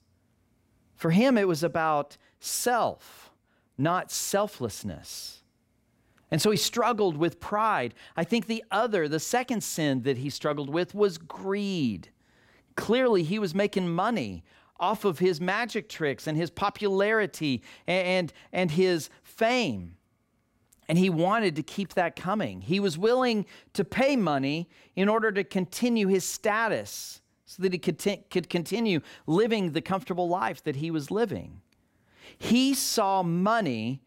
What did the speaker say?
For him, it was about self, not selflessness. And so he struggled with pride. I think the other, the second sin that he struggled with was greed. Clearly, he was making money off of his magic tricks and his popularity and, and, and his fame. And he wanted to keep that coming. He was willing to pay money in order to continue his status so that he could, t- could continue living the comfortable life that he was living he saw money